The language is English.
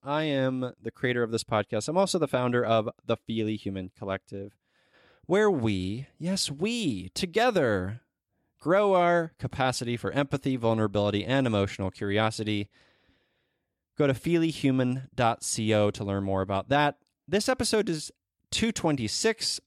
i am the creator of this podcast i'm also the founder of the feely human collective where we yes we together grow our capacity for empathy vulnerability and emotional curiosity go to feelyhuman.co to learn more about that this episode is 226